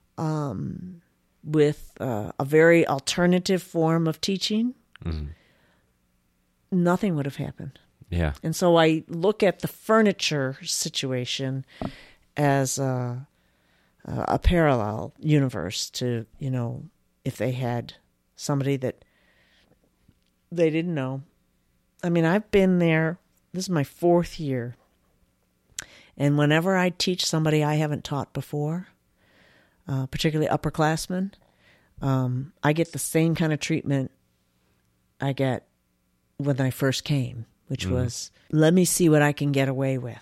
Um, with uh, a very alternative form of teaching, mm-hmm. nothing would have happened. Yeah, and so I look at the furniture situation as a, a parallel universe to you know if they had somebody that they didn't know. I mean, I've been there. This is my fourth year, and whenever I teach somebody I haven't taught before. Uh, particularly upperclassmen, um, I get the same kind of treatment I get when I first came, which mm. was, let me see what I can get away